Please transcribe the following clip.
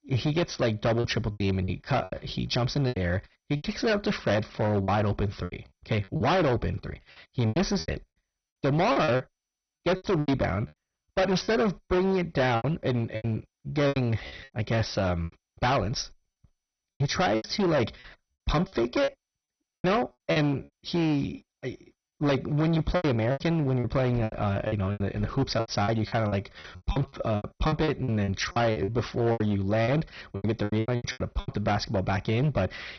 he he gets like double triple team, and he cut he jumps in the air he kicks it up to fred for a wide open three okay wide open three he misses it demar gets the rebound but instead of bringing it down and, and getting, I guess um balance, he tries to like pump fake it, you know, and he I, like when you play American, when you're playing uh, uh, you know in the, in the hoops outside, you kind of like pump uh, pump it and then try it before you land. when you get the rebound, you try to pump the basketball back in. but he